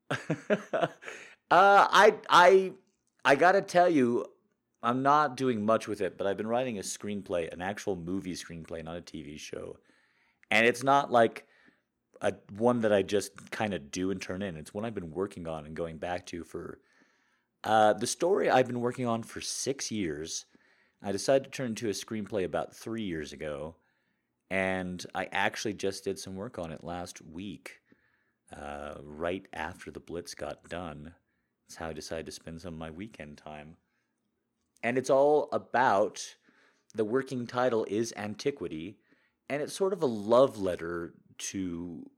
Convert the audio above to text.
uh, I, I, I got to tell you, I'm not doing much with it, but I've been writing a screenplay, an actual movie screenplay, not a TV show and it's not like a, one that i just kind of do and turn in it's one i've been working on and going back to for uh, the story i've been working on for six years i decided to turn into a screenplay about three years ago and i actually just did some work on it last week uh, right after the blitz got done it's how i decided to spend some of my weekend time and it's all about the working title is antiquity and it's sort of a love letter to.